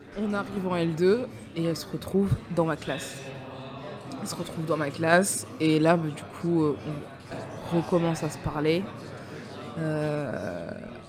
On arrive en L2 et elle se retrouve dans ma classe. Elle se retrouve dans ma classe et là, bah, du coup, on recommence à se parler.